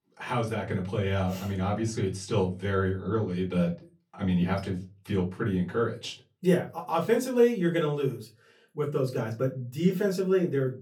how's that going to play out? I mean, obviously, it's still very early, but I mean, you have to feel pretty encouraged. Yeah, o- offensively, you're going to lose with those guys, but defensively, they're